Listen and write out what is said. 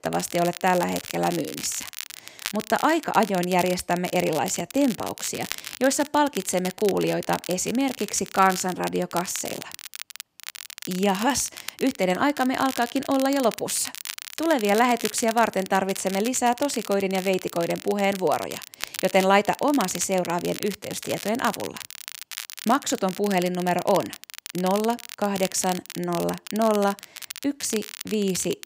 ole tällä hetkellä myynnissä mutta aika ajoin järjestämme erilaisia tempauksia, joissa palkitsemme kuulijoita esimerkiksi kansanradiokasseilla. Jahas, yhteinen aikamme alkaakin olla jo lopussa. Tulevia lähetyksiä varten tarvitsemme lisää tosikoiden ja veitikoiden puheenvuoroja, joten laita omasi seuraavien yhteystietojen avulla. Maksuton puhelinnumero on 080015464